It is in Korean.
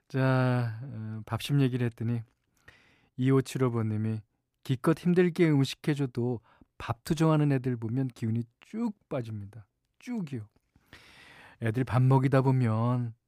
자 밥심 얘기를 했더니 이오치로 번님이 기껏 힘들게 음식해줘도 밥투정하는 애들 보면 기운이 쭉 빠집니다. 쭉이요. 애들 밥 먹이다 보면